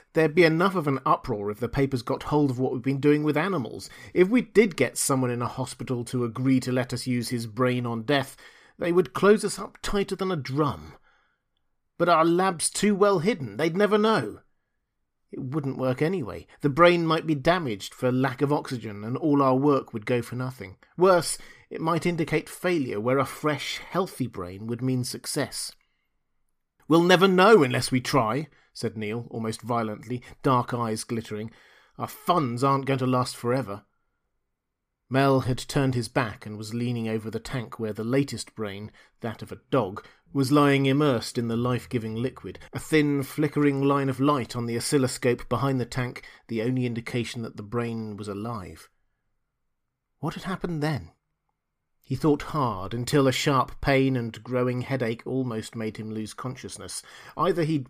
There'd be enough of an uproar if the papers got hold of what we've been doing with animals. If we did get someone in a hospital to agree to let us use his brain on death, they would close us up tighter than a drum. But our lab's too well hidden. They'd never know. It wouldn't work anyway. The brain might be damaged for lack of oxygen and all our work would go for nothing. Worse, it might indicate failure where a fresh, healthy brain would mean success. We'll never know unless we try, said Neil, almost violently, dark eyes glittering. Our funds aren't going to last forever. Mel had turned his back and was leaning over the tank where the latest brain, that of a dog, was lying immersed in the life-giving liquid, a thin, flickering line of light on the oscilloscope behind the tank, the only indication that the brain was alive. What had happened then? He thought hard, until a sharp pain and growing headache almost made him lose consciousness. Either he'd